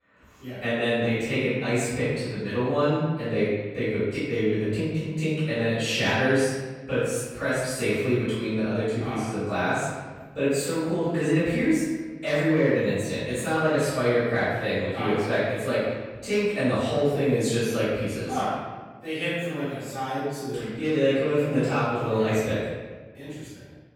and then they take an ice pick to the middle one and they they go t- they do the tink tink tink and then it shatters but it's pressed safely between the other two pieces uh-huh. of glass but it's so cool t- cuz it appears Everywhere in an instant. It's not like a spider crack thing, like you would Uh expect. It's like tink, and the whole thing is just like pieces. Huh? They hit it from like a side, so that yeah, they like go in from the top with a little ice pick. Interesting.